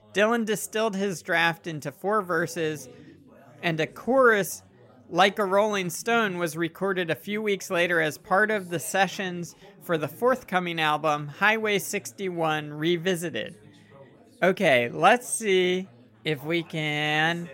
Dylan distilled his draft into four verses and a chorus. Like a Rolling Stone was recorded a few weeks later as part of the sessions for the forthcoming album Highway sixty one Revisited. Okay, let's see if we can.